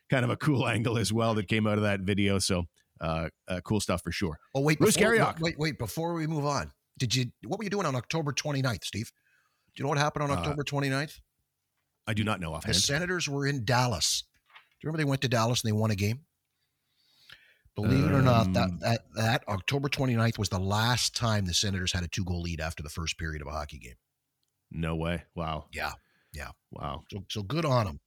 kind of a cool angle as well that came out of that video. So uh, uh, cool stuff for sure. Oh wait, Bruce Garriock. Wait, wait. Before we move on, did you? What were you doing on October 29th, Steve? Do you know what happened on October uh, 29th? I do not know offhand. The Senators were in Dallas. Do you remember they went to Dallas and they won a game? Believe um, it or not, that, that that October 29th was the last time the Senators had a two-goal lead after the first period of a hockey game. No way! Wow. Yeah. Yeah. Wow. So so good on them.